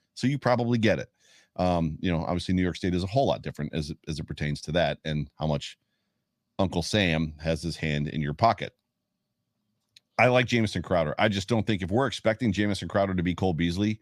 so you probably get it um you know obviously new york state is a whole lot different as, as it pertains to that and how much uncle sam has his hand in your pocket i like jamison crowder i just don't think if we're expecting jamison crowder to be cole beasley